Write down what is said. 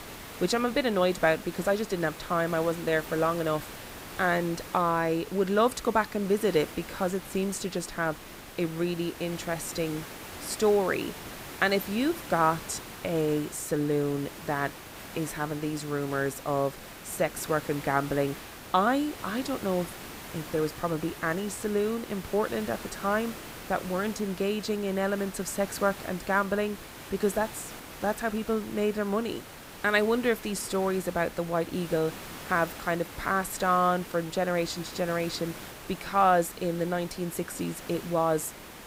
which I'm a bit annoyed about because I just didn't have time. I wasn't there for long enough, and I would love to go back and visit it because it seems to just have a really interesting story. And if you've got a saloon that is having these rumors of sex work and gambling, I I don't know if if there was probably any saloon in portland at the time that weren't engaging in elements of sex work and gambling because that's that's how people made their money and i wonder if these stories about the white eagle have kind of passed on from generation to generation because in the 1960s it was